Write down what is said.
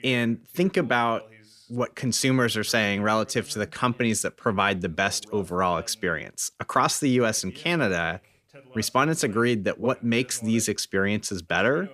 and think about. What consumers are saying relative to the companies that provide the best overall experience. Across the US and Canada, respondents agreed that what makes these experiences better